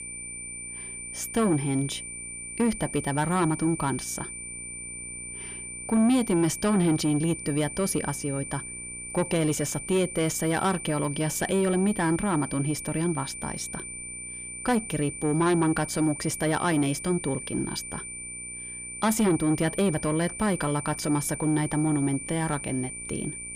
Stonehenge. Yhtäpitävä raamatun kanssa. Kun mietimme Stonehengiin liittyviä tosiasioita, kokeellisessa tieteessä ja arkeologiassa ei ole mitään raamatun historian vastaista. Kaikki riippuu maailmankatsomuksista ja aineiston tulkinnasta. Asiantuntijat eivät olleet paikalla katsomassa, kun näitä monumentteja rakennettiin.